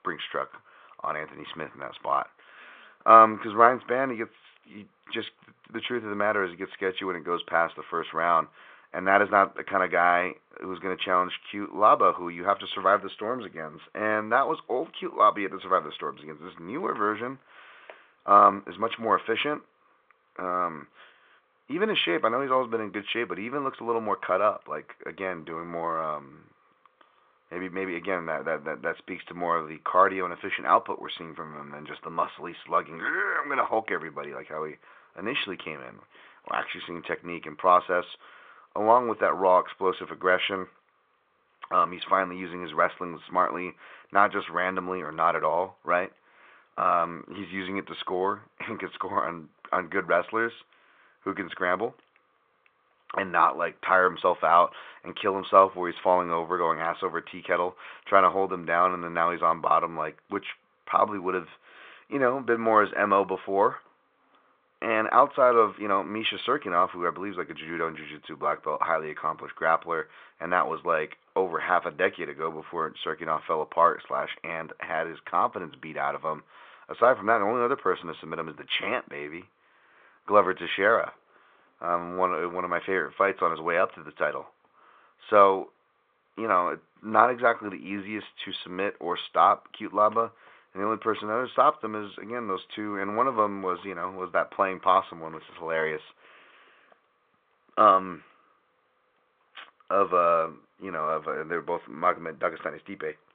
brink struck on Anthony Smith in that spot. Um, cause Ryan's band, he gets, he just, the truth of the matter is he gets sketchy when it goes past the first round. And that is not the kind of guy who's going to challenge cute Laba, who you have to survive the storms against. And that was old cute lobby at the storms against this newer version, um, is much more efficient. Um, even in shape, I know he's always been in good shape, but he even looks a little more cut up, like again, doing more, um, Maybe, maybe again, that, that, that, that speaks to more of the cardio and efficient output we're seeing from him than just the muscly slugging, I'm going to hulk everybody, like how he initially came in. We're actually seeing technique and process along with that raw explosive aggression. Um, he's finally using his wrestling smartly, not just randomly or not at all, right? Um, he's using it to score and can score on, on good wrestlers who can scramble. And not like tire himself out and kill himself where he's falling over, going ass over tea kettle, trying to hold him down, and then now he's on bottom like, which probably would have, you know, been more his mo before. And outside of you know Misha Sirkinov, who I believe is like a judo and jujitsu black belt, highly accomplished grappler, and that was like over half a decade ago before Sirkinov fell apart slash and had his confidence beat out of him. Aside from that, the only other person to submit him is the champ baby, Glover Teixeira. Um, one of, one of my favorite fights on his way up to the title, so you know, not exactly the easiest to submit or stop. Cute Laba, and the only person that ever stopped him is again those two, and one of them was you know was that playing possum one, which is hilarious. Um, of uh, you know, of uh, they're both Magomed Stipe.